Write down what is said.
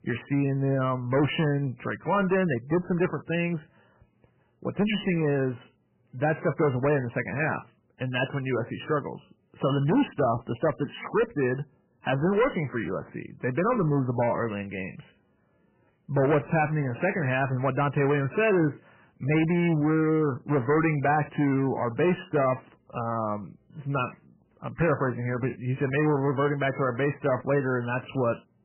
you're seeing them motion Drake London. They did some different things. What's interesting is that stuff goes away in the second half. And that's when USC struggles. So the new stuff, the stuff that's scripted, has been working for USC. They've been able to move the ball early in games, but what's happening in the second half, and what Dante Williams said, is maybe we're reverting back to our base stuff. Um, it's not—I'm paraphrasing here—but he said maybe we're reverting back to our base stuff later, and that's what